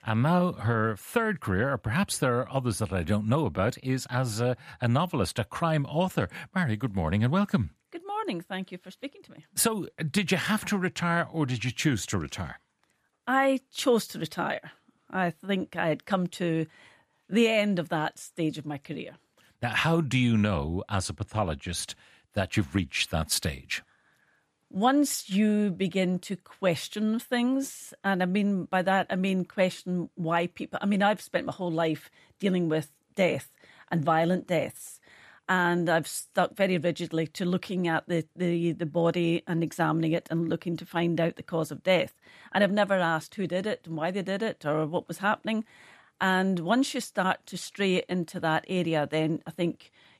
And now her third career, or perhaps there are others that I don't know about, is as a, a novelist, a crime author. Mary, good morning and welcome. Good Thank you for speaking to me. So, did you have to retire or did you choose to retire? I chose to retire. I think I had come to the end of that stage of my career. Now, how do you know as a pathologist that you've reached that stage? Once you begin to question things, and I mean by that, I mean question why people I mean, I've spent my whole life dealing with death and violent deaths. And I've stuck very rigidly to looking at the, the, the body and examining it and looking to find out the cause of death. And I've never asked who did it and why they did it or what was happening. And once you start to stray into that area, then I think